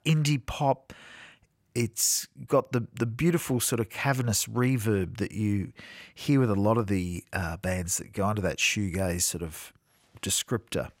indie pop. It's got the the beautiful sort of cavernous reverb that you hear with a lot of the uh, bands that go under that shoegaze sort of descriptor.